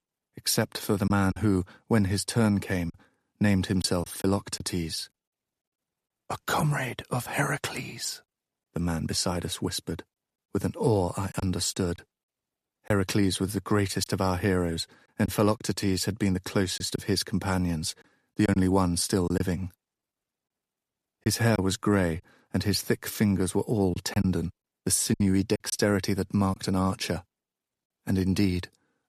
except for the man who, when his turn came, Named himself Philoctetes. A comrade of Heracles, the man beside us whispered, with an awe I understood. Heracles was the greatest of our heroes, and Philoctetes had been the closest of his companions, the only one still living. His hair was grey, and his thick fingers were all tendon, the sinewy dexterity that marked an archer. And indeed,